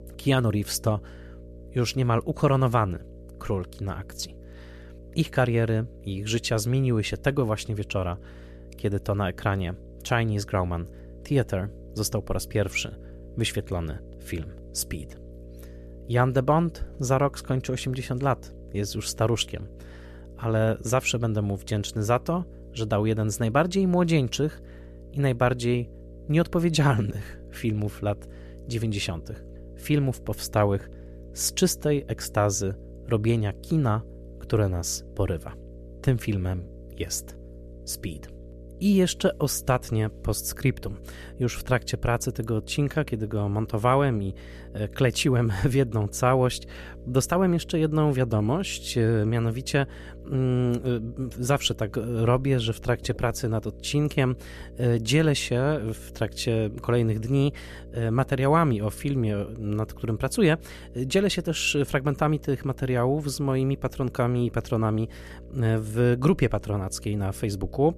Keanu Reeves to już niemal ukoronowany król na akcji. Ich kariery i ich życia zmieniły się tego właśnie wieczora, kiedy to na ekranie Chinese Grauman Theatre został po raz pierwszy wyświetlony film Speed. Jan de Bond za rok skończył 80 lat, jest już staruszkiem, ale zawsze będę mu wdzięczny za to, że dał jeden z najbardziej młodzieńczych i najbardziej nieodpowiedzialnych filmów lat dziewięćdziesiątych, filmów powstałych z czystej ekstazy robienia kina, które nas porywa. Tym filmem jest Speed. I jeszcze ostatnie postscriptum. Już w trakcie pracy tego odcinka, kiedy go montowałem i kleciłem w jedną całość, dostałem jeszcze jedną wiadomość. Mianowicie, mm, zawsze tak robię, że w trakcie pracy nad odcinkiem dzielę się w trakcie kolejnych dni materiałami o filmie, nad którym pracuję. Dzielę się też fragmentami tych materiałów z moimi patronkami i patronami w grupie patronackiej na Facebooku.